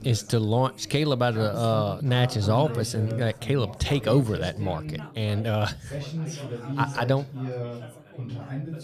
is to launch Caleb at the of, uh, Natchez office and let Caleb take over that market. And uh, I, I don't,